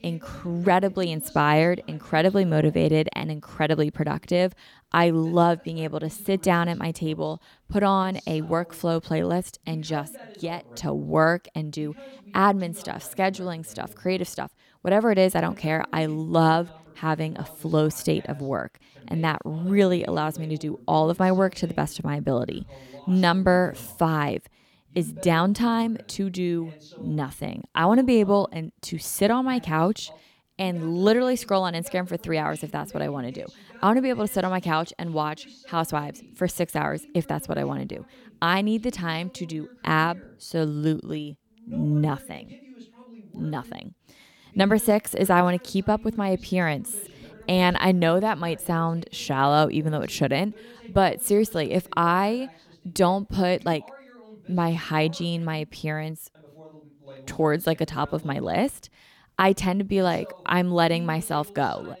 incredibly inspired, incredibly motivated, and incredibly productive. I love being able to sit down at my table, put on a workflow playlist, and just get to work and do admin stuff, scheduling stuff, creative stuff. Whatever it is, I don't care. I love having a flow state of work, and that really allows me to do all of my work to the best of my ability. Number 5 is downtime to do nothing. I want to be able and to sit on my couch and literally scroll on Instagram for 3 hours if that's what I want to do. I want to be able to sit on my couch and watch Housewives for 6 hours if that's what I want to do. I need the time to do absolutely nothing. Nothing. Number six is I want to keep up with my appearance. And I know that might sound shallow, even though it shouldn't. But seriously, if I don't put like my hygiene, my appearance towards like a top of my list, I tend to be like, I'm letting myself go.